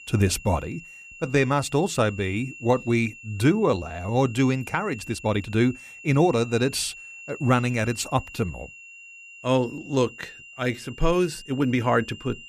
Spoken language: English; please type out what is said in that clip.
to this body, but there must also be what we do allow or do encourage this body to do in order that it's running at its optimal. Oh, look, I suppose it wouldn't be hard to put